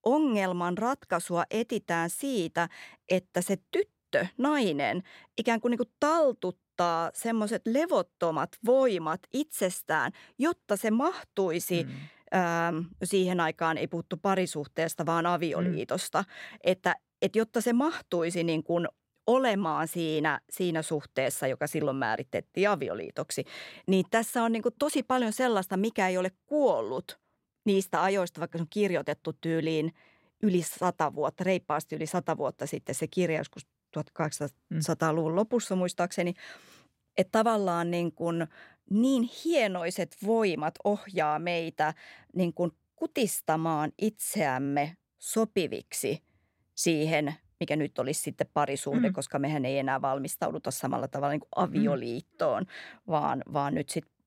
Ongelman ratkaisua etitään siitä, että se tyttö, nainen, ikään kuin, niin kuin taltuttaa semmoiset levottomat voimat itsestään, jotta se mahtuisi, mm. äm, siihen aikaan ei puhuttu parisuhteesta, vaan avioliitosta, mm. että, että jotta se mahtuisi niin kuin olemaan siinä, siinä suhteessa, joka silloin määritettiin avioliitoksi, niin tässä on niin kuin tosi paljon sellaista, mikä ei ole kuollut niistä ajoista, vaikka se on kirjoitettu tyyliin yli sata vuotta, reippaasti yli sata vuotta sitten se kirjaus joskus 1800-luvun lopussa muistaakseni, että tavallaan niin kuin niin hienoiset voimat ohjaa meitä niin kuin kutistamaan itseämme sopiviksi siihen, mikä nyt olisi sitten parisuhde, hmm. koska mehän ei enää valmistauduta samalla tavalla niin kuin avioliittoon, vaan, vaan nyt sitten